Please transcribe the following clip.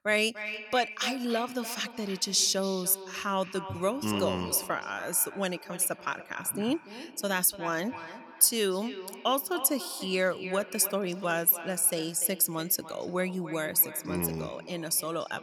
right. But I love the fact that it just shows how the growth mm. goes for us when it comes to podcasting. So that's one, two. Also, to hear what the story was, let's say six months ago, where you were six months mm. ago in a solo